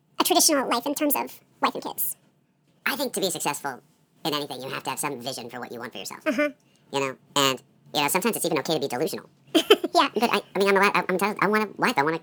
a traditional life in terms of wife and kids. I think to be successful, in anything you have to have some vision for what you want for yourself uh-huh you know and you know sometimes it's even okay to be delusional yeah but i i mean i'm a lot I, i'm entitled i want a wife i want a